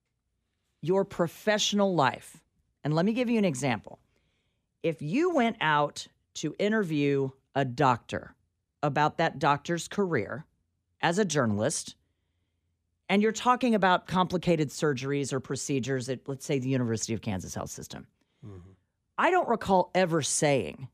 your professional life. And let me give you an example if you went out to interview a doctor about that doctor's career as a journalist, and you're talking about complicated surgeries or procedures at, let's say, the University of Kansas Health System. Mm-hmm. I don't recall ever saying